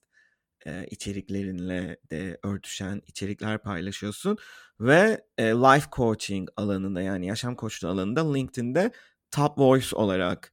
e, içeriklerinle de örtüşen içerikler paylaşıyorsun ve e, life coaching alanında yani yaşam koçluğu alanında LinkedIn'de top voice olarak